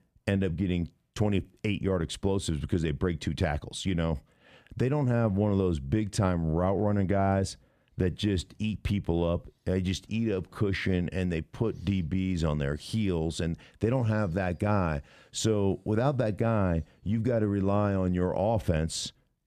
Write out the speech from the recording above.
end up getting 28 yard explosives because they break two tackles. You know, they don't have one of those big time route running guys that just eat people up. They just eat up cushion and they put DBs on their heels and they don't have that guy. So without that guy, you've got to rely on your offense.